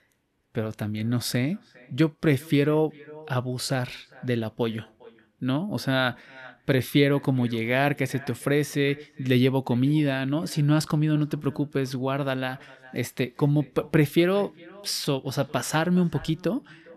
pero también no sé yo prefiero abusar del apoyo no o sea prefiero como llegar que se te ofrece le llevo comida no si no has comido no te preocupes guárdala este como pre- prefiero so, o sea pasarme un poquito